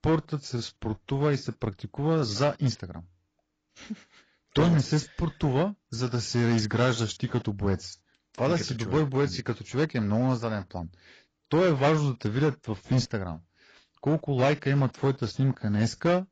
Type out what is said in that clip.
се спортува и се практикува за Инстаграм. Той не се спортува за да се изграждаш ти като боец. Това и да си човек. добър боец и като човек е много на план. Той е важно да те видят в Инстаграм. Колко лайка има твоята снимка днеска,